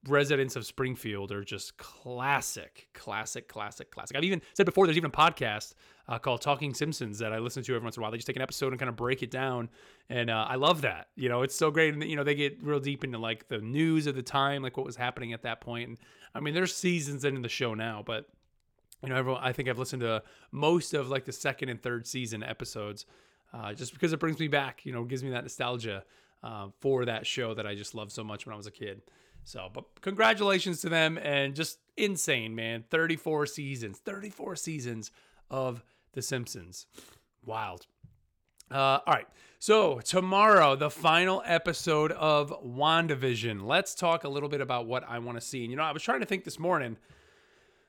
residents of Springfield are just classic, classic, classic, classic. I've even said before there's even a podcast uh, called Talking Simpsons that I listen to every once in a while. They just take an episode and kind of break it down, and uh, I love that. You know, it's so great, and you know they get real deep into like the news of the time, like what was happening at that point. And, I mean, there's seasons in the show now, but. You know, everyone, I think I've listened to most of like the second and third season episodes, uh, just because it brings me back. You know, gives me that nostalgia uh, for that show that I just loved so much when I was a kid. So, but congratulations to them and just insane, man! Thirty four seasons, thirty four seasons of The Simpsons, wild. Uh, all right, so tomorrow the final episode of Wandavision. Let's talk a little bit about what I want to see. And You know, I was trying to think this morning